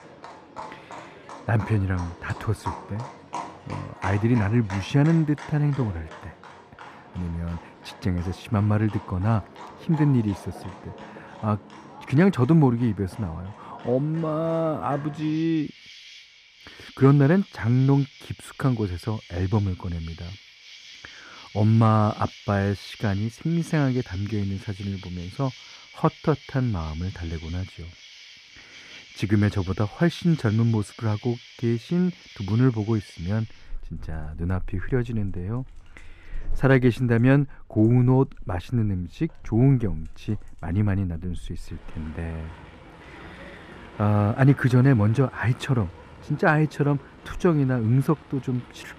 남편이랑 다투었을 때, 어, 아이들이 나를 무시하는 듯한 행동을 할 때, 아니면 직장에서 심한 말을 듣거나 힘든 일이 있었을 때, 아, 그냥 저도 모르게 입에서 나와요. 엄마, 아버지. 그런 날엔 장롱 깊숙한 곳에서 앨범을 꺼냅니다. 엄마, 아빠의 시간이 생생하게 담겨 있는 사진을 보면서 헛헛한 마음을 달래곤 하죠. 지금의 저보다 훨씬 젊은 모습을 하고 계신 두 분을 보고 있으면 진짜 눈앞이 흐려지는데요. 살아계신다면 고운 옷, 맛있는 음식, 좋은 경치 많이 많이 나눌 수 있을 텐데, 아, 아니 그전에 먼저 아이처럼 진짜 아이처럼 투정이나 응석도 좀